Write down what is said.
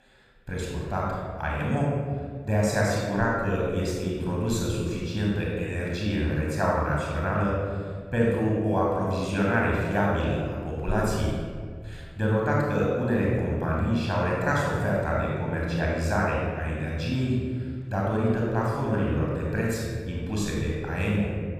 prescurtat AEMO, de a se asigura că este introdusă suficientă energie în rețeaua națională pentru o aprovizionare fiabilă a populației denotat că unele companii și-au retras oferta de comercializare a energiei datorită plafonurilor de preț impuse de AEMO.